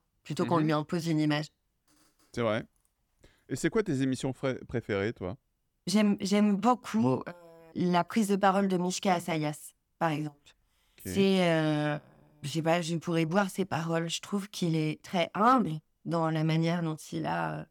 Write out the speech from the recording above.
plutôt qu'on mmh. lui impose une image. C'est vrai. Et c'est quoi tes émissions fré- préférées, toi j'aime, j'aime beaucoup oh, euh, euh, la prise de parole de Mishka Asayas, par exemple. Je ne sais pas, je pourrais boire ses paroles. Je trouve qu'il est très humble dans la manière dont il a